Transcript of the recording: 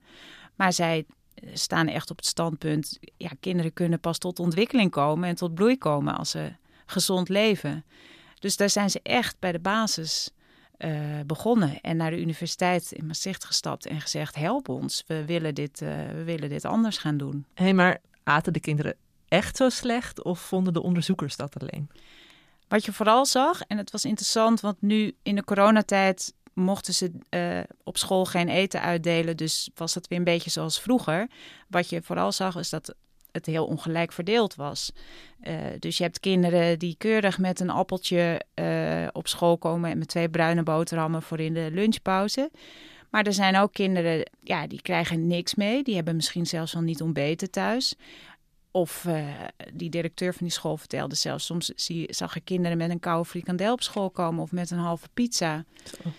Maar zij staan echt op het standpunt... ja, kinderen kunnen pas tot ontwikkeling komen... en tot bloei komen als ze gezond leven. Dus daar zijn ze echt... bij de basis uh, begonnen. En naar de universiteit in mijn zicht gestapt... en gezegd, help ons. We willen dit, uh, we willen dit anders gaan doen. Hé, hey, maar... Haten de kinderen echt zo slecht, of vonden de onderzoekers dat alleen? Wat je vooral zag, en het was interessant, want nu in de coronatijd mochten ze uh, op school geen eten uitdelen, dus was het weer een beetje zoals vroeger. Wat je vooral zag, is dat het heel ongelijk verdeeld was. Uh, dus je hebt kinderen die keurig met een appeltje uh, op school komen en met twee bruine boterhammen voor in de lunchpauze. Maar er zijn ook kinderen, ja, die krijgen niks mee. Die hebben misschien zelfs al niet ontbeten thuis. Of uh, die directeur van die school vertelde zelfs, soms zie, zag je kinderen met een koude frikandel op school komen of met een halve pizza. Oh, ja.